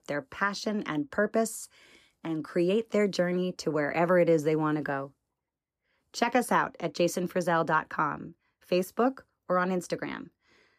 their passion and purpose and create their journey to wherever it is they want to go. Check us out at jasonfrizell.com, Facebook, or on Instagram.